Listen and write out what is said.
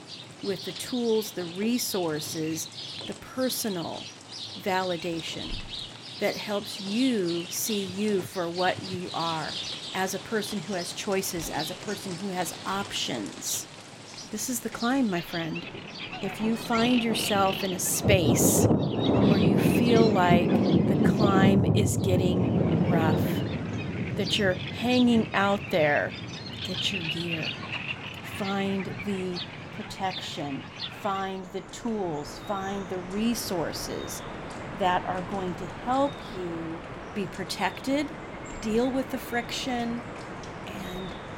with the tools the resources the personal validation that helps you see you for what you are as a person who has choices, as a person who has options. This is the climb, my friend. If you find yourself in a space where you feel like the climb is getting rough, that you're hanging out there, get your gear, find the protection. Find the tools, find the resources that are going to help you be protected, deal with the friction, and